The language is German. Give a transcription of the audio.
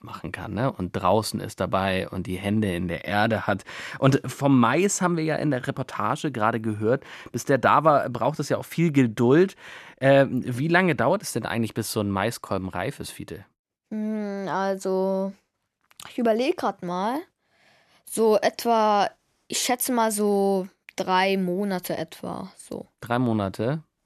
machen kann ne? und draußen ist dabei und die Hände in der Erde hat und vom Mais haben wir ja in der Reportage gerade gehört bis der da aber braucht es ja auch viel Geduld. Ähm, wie lange dauert es denn eigentlich, bis so ein Maiskolben reif ist, Vite Also, ich überlege gerade mal, so etwa, ich schätze mal, so drei Monate etwa so. Drei Monate,